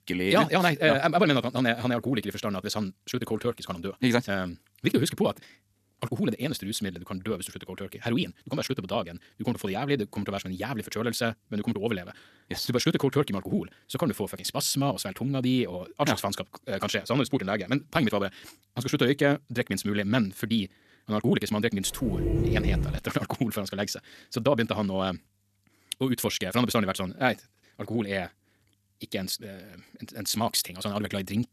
ja, ut. Ja, nei ja. Jeg, jeg bare mener at Han, han, er, han er alkoholiker i forstand at hvis han slutter cold turkey, så kan han dø. Ikke sant? Um, viktig å huske på at Alkohol er det eneste rusmiddelet du kan dø hvis du slutter Cold Turkey. Heroin. Du kan bare slutte på dagen. Du kommer til å få det jævlig. Det kommer til å være som en jævlig forkjølelse, men du kommer til å overleve. Hvis yes. du bare slutter Cold Turkey med alkohol, så kan du få fuckings spasma og svelge tunga di, og alt slags ja. faenskap kan skje. Så han har jo spurt en lege. Men poenget mitt var bare han skal slutte å røyke, drikke minst mulig, men fordi han er alkoholiker, som har drikke minst to. Enheter eller et eller annet alkohol før han skal legge seg. Så da begynte han å, å utforske, for han har bestandig vært sånn nei, Alkohol er ikke en, en, en smaksting. Han har aldri vært glad i